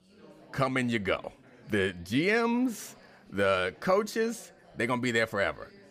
come and you go. The GMs, the coaches, they're gonna be there forever.